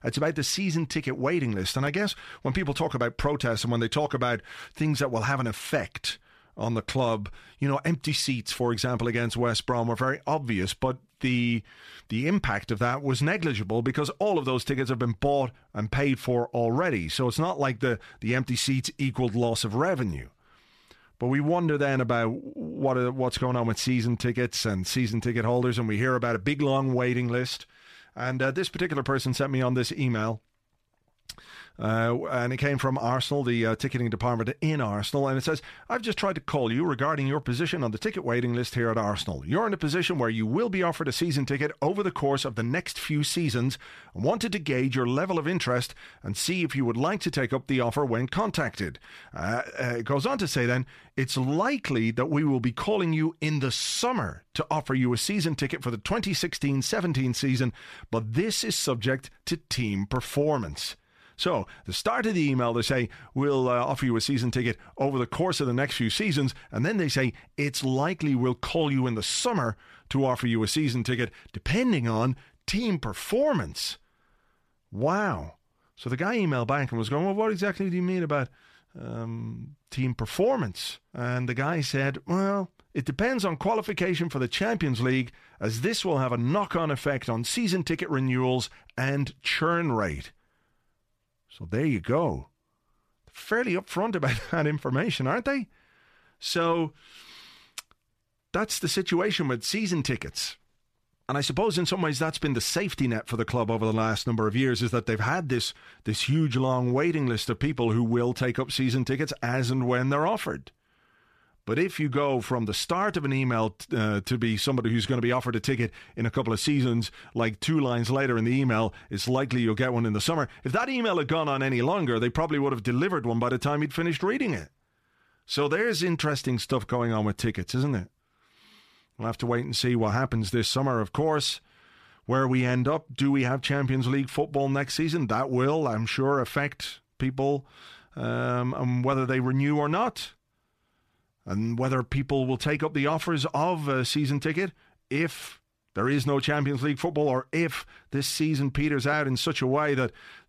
It's about the season ticket waiting list. And I guess when people talk about protests and when they talk about things that will have an effect on the club, you know, empty seats, for example, against West Brom were very obvious. But the the impact of that was negligible because all of those tickets have been bought and paid for already so it's not like the the empty seats equaled loss of revenue but we wonder then about what are, what's going on with season tickets and season ticket holders and we hear about a big long waiting list and uh, this particular person sent me on this email uh, and it came from arsenal, the uh, ticketing department in arsenal, and it says, i've just tried to call you regarding your position on the ticket waiting list here at arsenal. you're in a position where you will be offered a season ticket over the course of the next few seasons and wanted to gauge your level of interest and see if you would like to take up the offer when contacted. Uh, it goes on to say then, it's likely that we will be calling you in the summer to offer you a season ticket for the 2016-17 season, but this is subject to team performance. So the start of the email, they say, we'll uh, offer you a season ticket over the course of the next few seasons. And then they say, it's likely we'll call you in the summer to offer you a season ticket depending on team performance. Wow. So the guy emailed back and was going, well, what exactly do you mean about um, team performance? And the guy said, well, it depends on qualification for the Champions League as this will have a knock-on effect on season ticket renewals and churn rate. So there you go. Fairly upfront about that information, aren't they? So that's the situation with season tickets. And I suppose in some ways that's been the safety net for the club over the last number of years is that they've had this this huge long waiting list of people who will take up season tickets as and when they're offered. But if you go from the start of an email uh, to be somebody who's going to be offered a ticket in a couple of seasons, like two lines later in the email, it's likely you'll get one in the summer. If that email had gone on any longer, they probably would have delivered one by the time he'd finished reading it. So there's interesting stuff going on with tickets, isn't it? We'll have to wait and see what happens this summer, of course. Where we end up, do we have Champions League football next season? That will, I'm sure, affect people um, and whether they renew or not. And whether people will take up the offers of a season ticket if there is no Champions League football or if this season peters out in such a way that